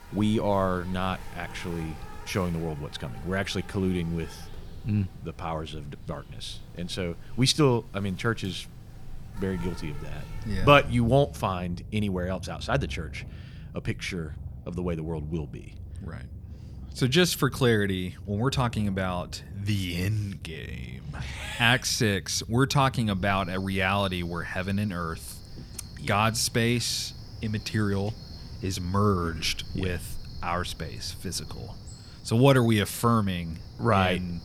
we are not actually showing the world what's coming. We're actually colluding with mm. the powers of darkness, and so we still, I mean, church is very guilty of that. Yeah. But you won't find anywhere else outside the church a picture of the way the world will be, right? so just for clarity when we're talking about the end game act 6 we're talking about a reality where heaven and earth yeah. god's space immaterial is merged yeah. with our space physical so what are we affirming right